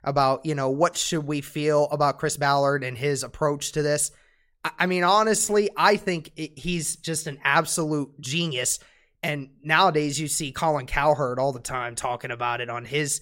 about you know what should we feel about Chris Ballard and his approach to this I mean honestly I think he's just an absolute genius and nowadays you see Colin cowherd all the time talking about it on his